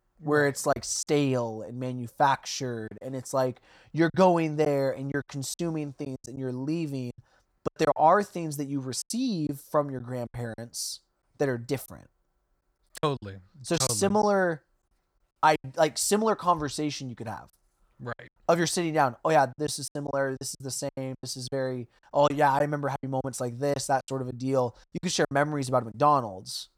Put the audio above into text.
where it's like stale and manufactured, and it's like you're going there and you're consuming things and you're leaving, but there are things that you receive from your grandparents that are different. Totally. So totally. similar I like similar conversation you could have right of your sitting down oh yeah this is similar this is the same this is very oh yeah i remember having moments like this that sort of a deal you could share memories about a mcdonald's